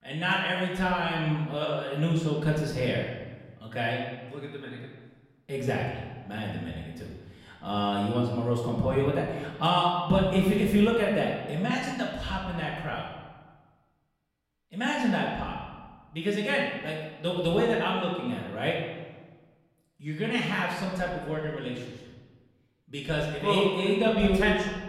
and not every time uh, a new cuts his hair okay look at dominican exactly mad mm-hmm. dominican too uh, you want some more rose compoya with that uh, but if, if you look at that imagine the pop in that crowd imagine that pop because again like the, the way that i'm looking at it right you're gonna have some type of working relationship because if well, A, A- the W potential,